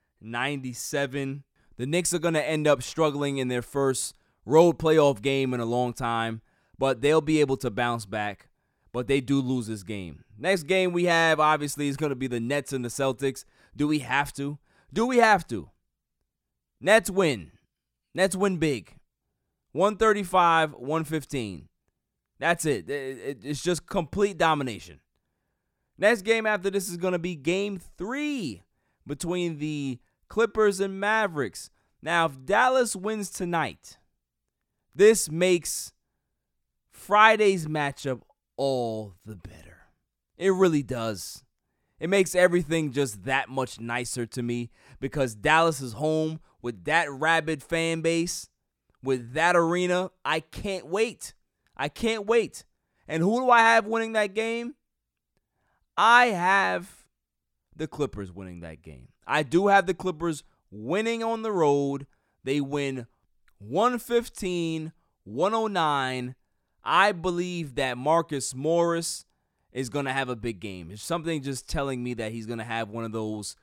97. The Knicks are gonna end up struggling in their first road playoff game in a long time, but they'll be able to bounce back. But they do lose this game. Next game we have, obviously, is gonna be the Nets and the Celtics. Do we have to? Do we have to? Nets win, Nets win big. 135, 115. That's it. It, it. It's just complete domination. Next game after this is going to be game three between the Clippers and Mavericks. Now, if Dallas wins tonight, this makes Friday's matchup all the better. It really does. It makes everything just that much nicer to me because Dallas is home with that rabid fan base. With that arena, I can't wait. I can't wait. And who do I have winning that game? I have the Clippers winning that game. I do have the Clippers winning on the road. They win 115, 109. I believe that Marcus Morris is going to have a big game. There's something just telling me that he's going to have one of those